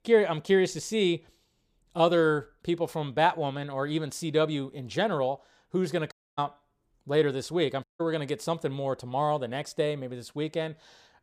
I'm curious to see other people from Batwoman or even CW in general who's going to come out later this week. I'm sure we're going to get something more tomorrow, the next day, maybe this weekend,